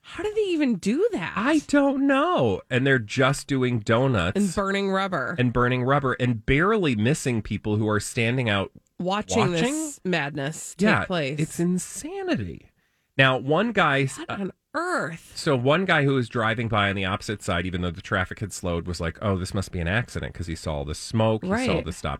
How do they even do that? I don't know. And they're just doing donuts and burning rubber and burning rubber and barely missing people who are standing out watching, watching? this madness yeah, take place. It's insanity. Now, one guy earth so one guy who was driving by on the opposite side even though the traffic had slowed was like oh this must be an accident cuz he saw the smoke right. he saw the